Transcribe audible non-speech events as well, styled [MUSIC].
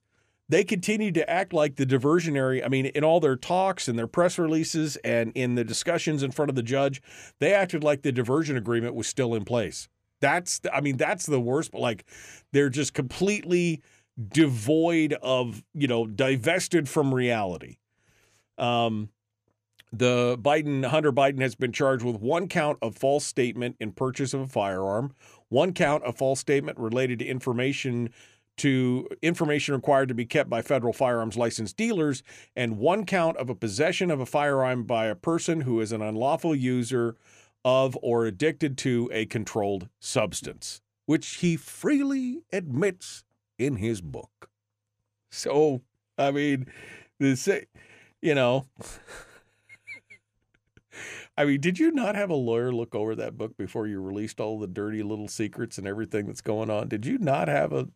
they continue to act like the diversionary. I mean, in all their talks and their press releases and in the discussions in front of the judge, they acted like the diversion agreement was still in place. That's the, I mean, that's the worst, but like they're just completely devoid of, you know, divested from reality. Um the Biden, Hunter Biden has been charged with one count of false statement in purchase of a firearm, one count of false statement related to information to information required to be kept by federal firearms licensed dealers and one count of a possession of a firearm by a person who is an unlawful user of or addicted to a controlled substance which he freely admits in his book so i mean this you know [LAUGHS] I mean, did you not have a lawyer look over that book before you released all the dirty little secrets and everything that's going on? Did you not have a